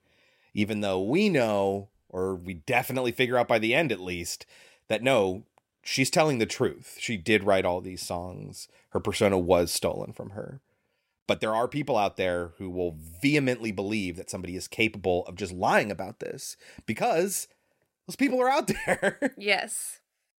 even though we know. Or we definitely figure out by the end, at least, that no, she's telling the truth. She did write all these songs, her persona was stolen from her. But there are people out there who will vehemently believe that somebody is capable of just lying about this because those people are out there. yes.